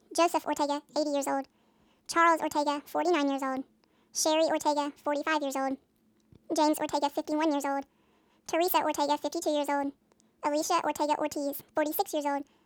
Joseph Ortega, 80 years old. Charles Ortega, 49 years old. Sherry Ortega, 45 years old. James Ortega, 51 years old. Teresa Ortega, 52 years old. Alicia Ortega Ortiz, 46 years old.